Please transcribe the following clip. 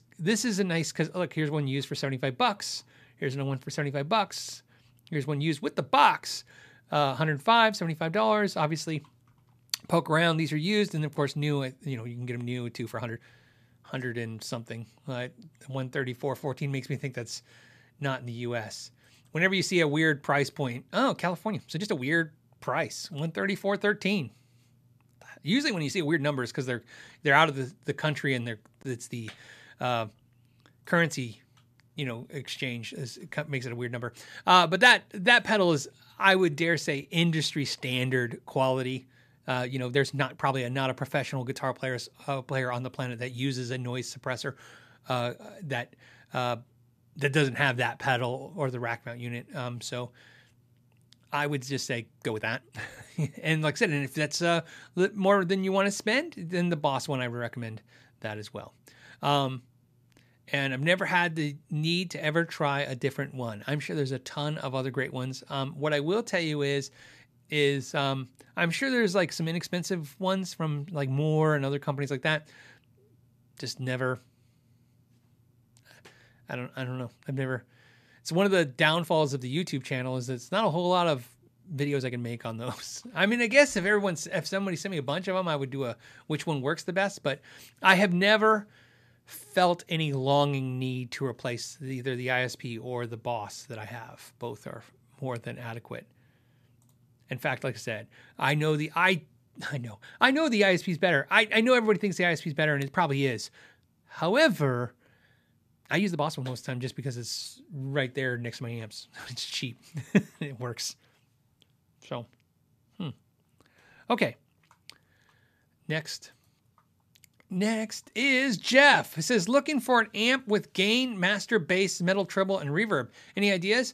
this is a nice cuz look here's one used for 75 bucks. Here's another one for 75 bucks. Here's one used with the box uh 105, $75. Obviously poke around these are used and of course new you know you can get them new too for 100 hundred hundred and something. Like uh, 13414 makes me think that's not in the US. Whenever you see a weird price point, oh, California. So just a weird price, 134.13. Usually when you see a weird number it's cuz they're they're out of the the country and they're it's the uh, currency, you know, exchange is it makes it a weird number. Uh, but that that pedal is I would dare say industry standard quality. Uh, you know, there's not probably a, not a professional guitar player uh, player on the planet that uses a noise suppressor uh that uh, that doesn't have that pedal or the rack mount unit um, so i would just say go with that and like i said and if that's uh, more than you want to spend then the boss one i would recommend that as well um, and i've never had the need to ever try a different one i'm sure there's a ton of other great ones um, what i will tell you is is um, i'm sure there's like some inexpensive ones from like moore and other companies like that just never I don't I don't know. I've never. It's one of the downfalls of the YouTube channel is that it's not a whole lot of videos I can make on those. I mean, I guess if everyone's if somebody sent me a bunch of them, I would do a which one works the best, but I have never felt any longing need to replace the, either the ISP or the boss that I have. Both are more than adequate. In fact, like I said, I know the I, I know. I know the ISP is better. I, I know everybody thinks the ISP is better, and it probably is. However, I use the Boss one most of the time just because it's right there next to my amps. It's cheap. it works. So, hmm. Okay. Next. Next is Jeff. He says, looking for an amp with gain, master, bass, metal, treble, and reverb. Any ideas?